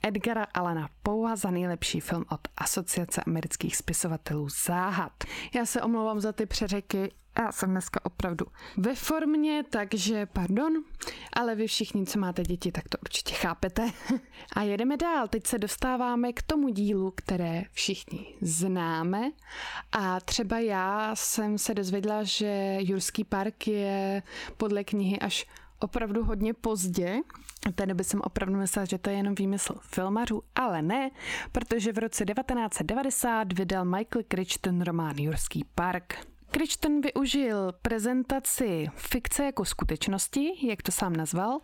Edgara Alana Pouha za nejlepší film od Asociace amerických spisovatelů Záhat. Já se omlouvám. Za ty přeřeky. Já jsem dneska opravdu ve formě, takže pardon, ale vy všichni, co máte děti, tak to určitě chápete. A jedeme dál. Teď se dostáváme k tomu dílu, které všichni známe. A třeba já jsem se dozvěděla, že Jurský park je podle knihy až opravdu hodně pozdě té by jsem opravdu myslel, že to je jenom výmysl filmařů, ale ne, protože v roce 1990 vydal Michael Crichton román Jurský park. Crichton využil prezentaci fikce jako skutečnosti, jak to sám nazval,